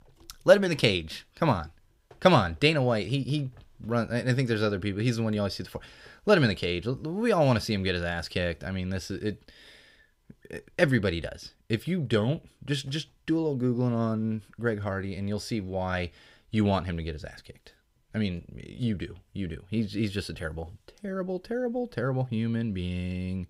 let him in the cage come on come on dana white he, he Run! I think there's other people. He's the one you always see. The four, let him in the cage. We all want to see him get his ass kicked. I mean, this is it. Everybody does. If you don't, just, just do a little googling on Greg Hardy, and you'll see why you want him to get his ass kicked. I mean, you do. You do. He's he's just a terrible, terrible, terrible, terrible human being.